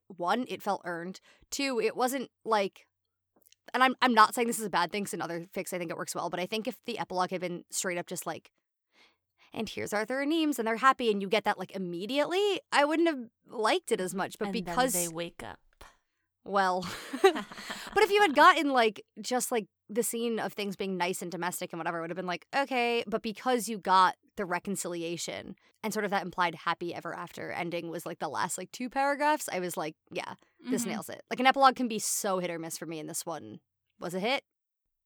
one, it felt earned, two, it wasn't like. And I'm I'm not saying this is a bad thing, it's another fix, I think it works well. But I think if the epilogue had been straight up just like, and here's Arthur and Nimes, and they're happy, and you get that like immediately, I wouldn't have liked it as much. But and because they wake up well, but if you had gotten like just like. The scene of things being nice and domestic and whatever would have been like, okay, but because you got the reconciliation and sort of that implied happy ever after ending was like the last like two paragraphs, I was like, yeah, this mm-hmm. nails it. Like an epilogue can be so hit or miss for me and this one was a hit.